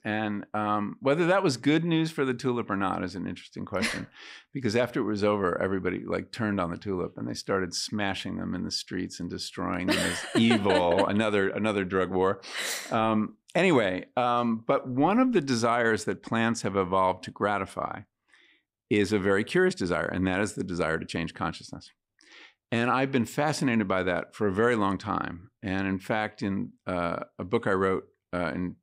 And um, whether that was good news for the tulip or not is an interesting question because after it was over, everybody like turned on the tulip and they started smashing them in the streets and destroying them as evil. another, another drug war. Um, Anyway, um, but one of the desires that plants have evolved to gratify is a very curious desire, and that is the desire to change consciousness. And I've been fascinated by that for a very long time. And in fact, in uh, a book I wrote uh, in